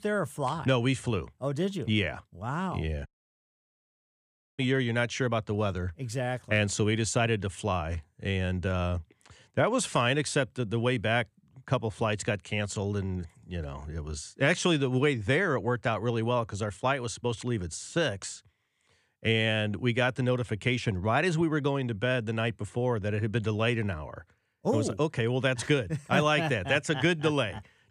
there or fly no we flew oh did you yeah wow yeah because time of year you're not sure about the weather exactly and so we decided to fly and uh, that was fine except that the way back a couple flights got canceled and you know it was actually the way there it worked out really well because our flight was supposed to leave at six and we got the notification right as we were going to bed the night before that it had been delayed an hour Oh. I was like, okay, well that's good. I like that. That's a good delay.